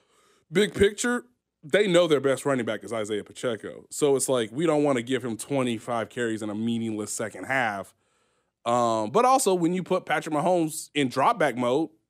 big picture, they know their best running back is Isaiah Pacheco, so it's like we don't want to give him twenty five carries in a meaningless second half. Um, but also, when you put Patrick Mahomes in dropback mode,